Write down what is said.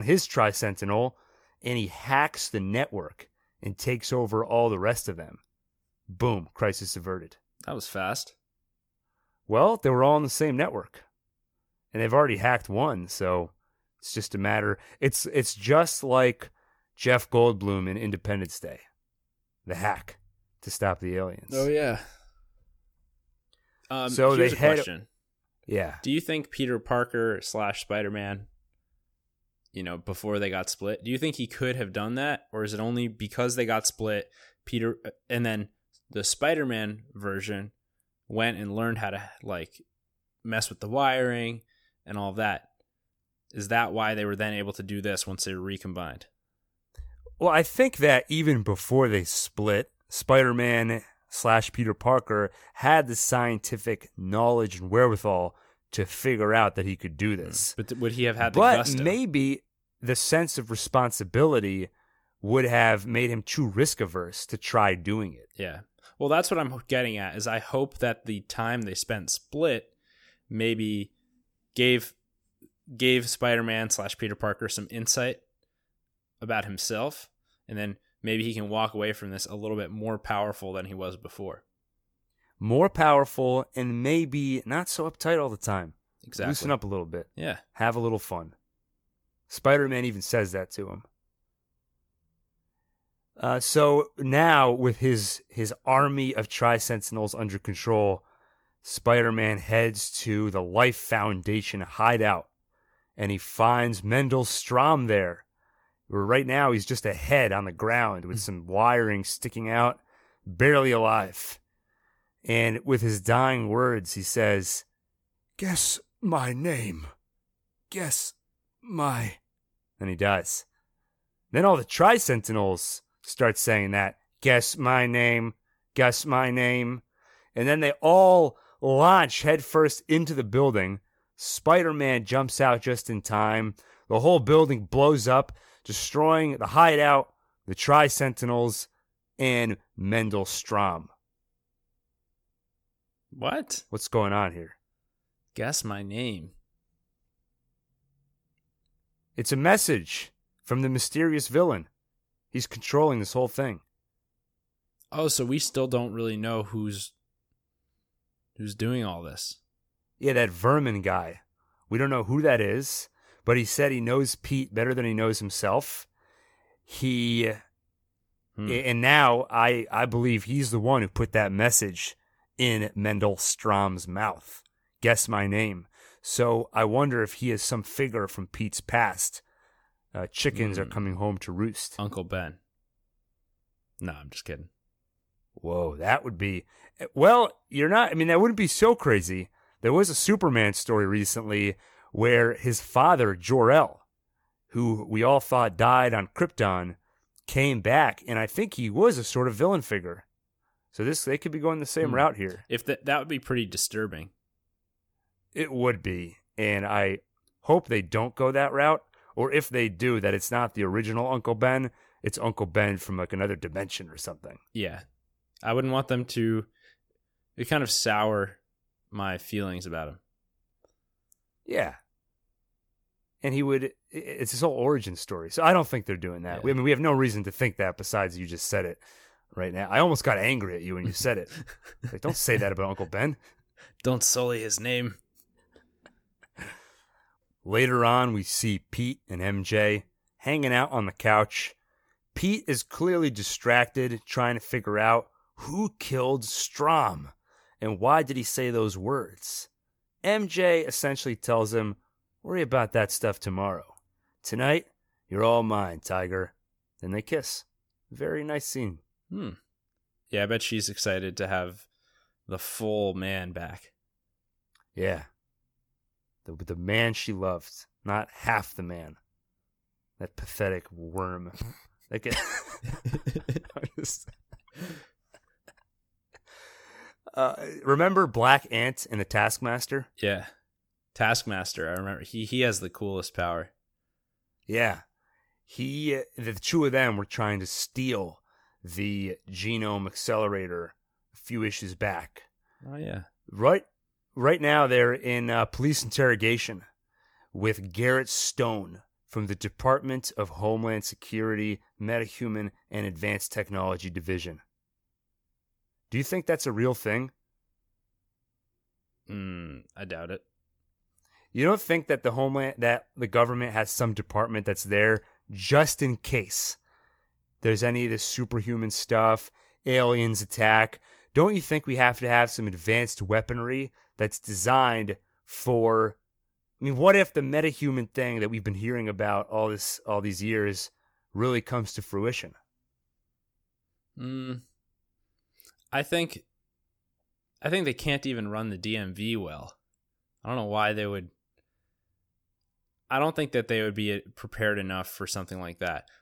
his Tri and he hacks the network and takes over all the rest of them. Boom, crisis averted. That was fast. Well, they were all on the same network and they've already hacked one. So, it's just a matter. It's It's just like Jeff Goldblum in Independence Day the hack. To stop the aliens oh yeah um, so here's they a had, question yeah do you think peter parker slash spider-man you know before they got split do you think he could have done that or is it only because they got split peter and then the spider-man version went and learned how to like mess with the wiring and all of that is that why they were then able to do this once they recombined well i think that even before they split Spider Man slash Peter Parker had the scientific knowledge and wherewithal to figure out that he could do this. Mm. But th- would he have had the But gusto? maybe the sense of responsibility would have made him too risk averse to try doing it. Yeah. Well that's what I'm getting at is I hope that the time they spent split maybe gave gave Spider Man slash Peter Parker some insight about himself and then Maybe he can walk away from this a little bit more powerful than he was before. More powerful and maybe not so uptight all the time. Exactly. Loosen up a little bit. Yeah. Have a little fun. Spider-Man even says that to him. Uh, so now with his his army of tri sentinels under control, Spider Man heads to the Life Foundation hideout and he finds Mendel Strom there where right now he's just a head on the ground with some wiring sticking out, barely alive. And with his dying words, he says, Guess my name. Guess my... And he does. Then all the Tri-Sentinels start saying that. Guess my name. Guess my name. And then they all launch head headfirst into the building. Spider-Man jumps out just in time. The whole building blows up destroying the hideout the tri-sentinels and mendelstrom what what's going on here guess my name it's a message from the mysterious villain he's controlling this whole thing oh so we still don't really know who's who's doing all this yeah that vermin guy we don't know who that is but he said he knows Pete better than he knows himself. He hmm. and now I I believe he's the one who put that message in Mendel Strom's mouth. Guess my name. So I wonder if he is some figure from Pete's past. Uh, chickens hmm. are coming home to roost. Uncle Ben. No, I'm just kidding. Whoa, that would be. Well, you're not. I mean, that wouldn't be so crazy. There was a Superman story recently. Where his father, Jorel, who we all thought died on Krypton, came back and I think he was a sort of villain figure. So this they could be going the same mm. route here. If that that would be pretty disturbing. It would be, and I hope they don't go that route. Or if they do, that it's not the original Uncle Ben, it's Uncle Ben from like another dimension or something. Yeah. I wouldn't want them to it kind of sour my feelings about him. Yeah. And he would, it's his whole origin story. So I don't think they're doing that. Yeah. I mean, we have no reason to think that besides you just said it right now. I almost got angry at you when you said it. like, don't say that about Uncle Ben. Don't sully his name. Later on, we see Pete and MJ hanging out on the couch. Pete is clearly distracted, trying to figure out who killed Strom and why did he say those words. MJ essentially tells him. Worry about that stuff tomorrow. Tonight, you're all mine, Tiger. Then they kiss. Very nice scene. Hmm. Yeah, I bet she's excited to have the full man back. Yeah. The, the man she loved, not half the man. That pathetic worm. uh remember Black Ant and the Taskmaster? Yeah. Taskmaster, I remember he he has the coolest power. Yeah, he the two of them were trying to steal the genome accelerator a few issues back. Oh yeah, right right now they're in uh, police interrogation with Garrett Stone from the Department of Homeland Security, Metahuman and Advanced Technology Division. Do you think that's a real thing? Mm, I doubt it. You don't think that the homeland that the government has some department that's there just in case there's any of this superhuman stuff, aliens attack. Don't you think we have to have some advanced weaponry that's designed for I mean, what if the metahuman thing that we've been hearing about all this all these years really comes to fruition? Mm, I think I think they can't even run the DMV well. I don't know why they would I don't think that they would be prepared enough for something like that.